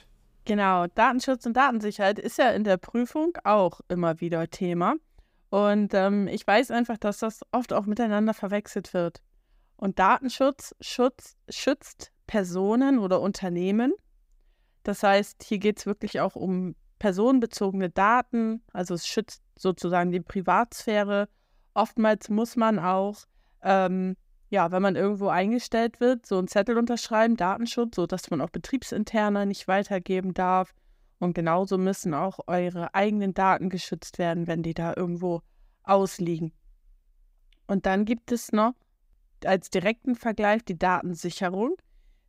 Genau, Datenschutz und Datensicherheit ist ja in der Prüfung auch immer wieder Thema. Und ähm, ich weiß einfach, dass das oft auch miteinander verwechselt wird. Und Datenschutz Schutz, schützt Personen oder Unternehmen. Das heißt, hier geht es wirklich auch um personenbezogene Daten. Also es schützt sozusagen die Privatsphäre. Oftmals muss man auch... Ähm, ja, wenn man irgendwo eingestellt wird, so einen Zettel unterschreiben, Datenschutz, sodass man auch betriebsinterner nicht weitergeben darf. Und genauso müssen auch eure eigenen Daten geschützt werden, wenn die da irgendwo ausliegen. Und dann gibt es noch als direkten Vergleich die Datensicherung.